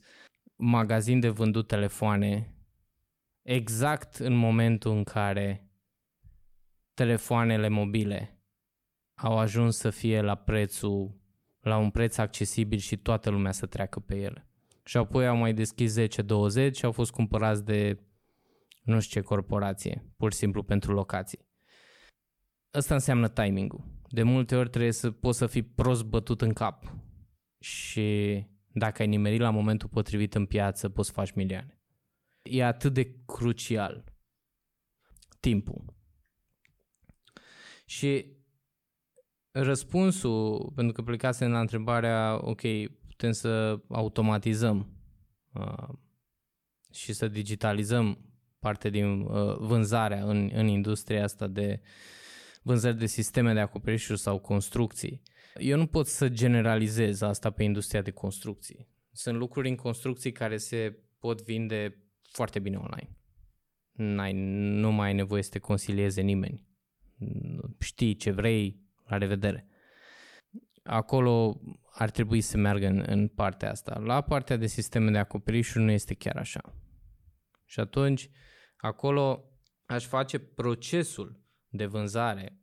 magazin de vândut telefoane exact în momentul în care telefoanele mobile au ajuns să fie la prețul, la un preț accesibil și toată lumea să treacă pe el. Și apoi au mai deschis 10-20 și au fost cumpărați de nu știu ce corporație, pur și simplu pentru locații. Ăsta înseamnă timing De multe ori trebuie să poți să fii prost bătut în cap și dacă ai nimerit la momentul potrivit în piață poți să faci milioane. E atât de crucial timpul. Și răspunsul, pentru că plecați în întrebarea ok, putem să automatizăm uh, și să digitalizăm parte din uh, vânzarea în, în industria asta de vânzări de sisteme de acoperișuri sau construcții. Eu nu pot să generalizez asta pe industria de construcții. Sunt lucruri în construcții care se pot vinde foarte bine online. N-ai, nu mai ai nevoie să te consilieze nimeni. Știi ce vrei, la revedere. Acolo ar trebui să meargă în, în partea asta. La partea de sisteme de acoperișuri nu este chiar așa. Și atunci... Acolo aș face procesul de vânzare